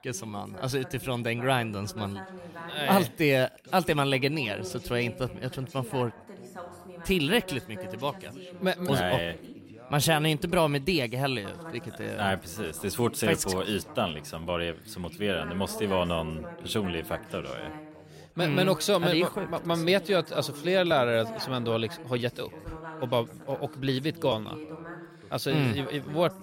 som man, alltså utifrån den grinden som man, allt det, allt det man lägger ner så tror jag inte att, jag tror inte man får tillräckligt mycket tillbaka. Men, och, nej. Och man känner ju inte bra med deg heller ju, är. Nej, precis, det är svårt att se faktiskt, på ytan liksom, vad det är som motiverar det måste ju vara någon personlig faktor då ja. men, mm. men också, ja, man, man, man vet ju att alltså, fler lärare som ändå har, liksom, har gett upp och, bara, och, och blivit galna. Alltså mm. i, i vårt...